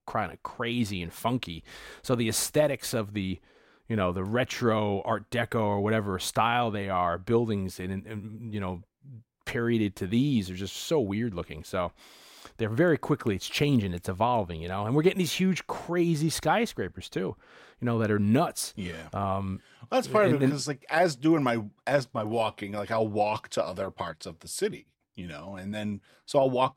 kind of crazy and funky. So the aesthetics of the, you know, the retro art deco or whatever style they are buildings and, and you know, perioded to these are just so weird looking. So. They're very quickly. It's changing. It's evolving. You know, and we're getting these huge, crazy skyscrapers too. You know that are nuts. Yeah, um, well, that's part and, of it. It's like as doing my as my walking. Like I'll walk to other parts of the city. You know, and then so I'll walk